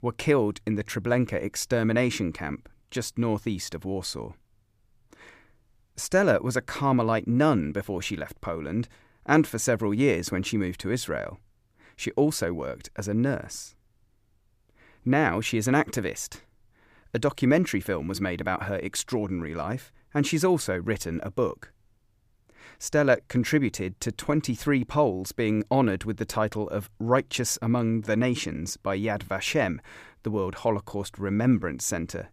were killed in the treblinka extermination camp just northeast of warsaw stella was a carmelite nun before she left poland and for several years when she moved to israel she also worked as a nurse now she is an activist a documentary film was made about her extraordinary life and she's also written a book Stella contributed to 23 Poles being honored with the title of Righteous Among the Nations by Yad Vashem, the World Holocaust Remembrance Center